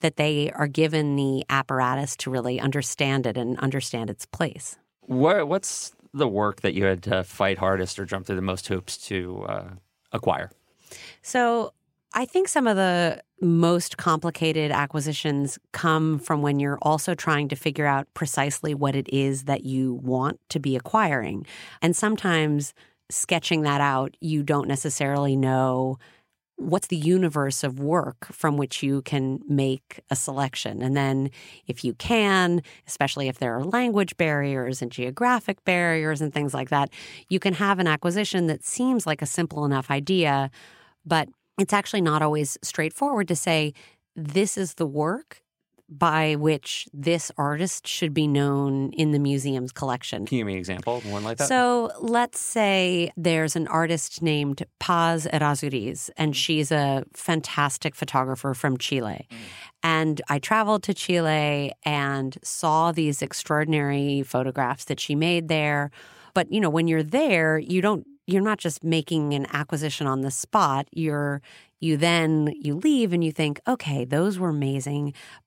that they are given the apparatus to really understand it and understand its place what what's the work that you had to fight hardest or jump through the most hoops to uh, acquire so i think some of the most complicated acquisitions come from when you're also trying to figure out precisely what it is that you want to be acquiring and sometimes sketching that out you don't necessarily know What's the universe of work from which you can make a selection? And then, if you can, especially if there are language barriers and geographic barriers and things like that, you can have an acquisition that seems like a simple enough idea, but it's actually not always straightforward to say, This is the work by which this artist should be known in the museum's collection. Can you give me an example, one like that? So, let's say there's an artist named Paz Erasuris and she's a fantastic photographer from Chile. Mm. And I traveled to Chile and saw these extraordinary photographs that she made there. But, you know, when you're there, you don't you're not just making an acquisition on the spot. You're you then you leave and you think okay those were amazing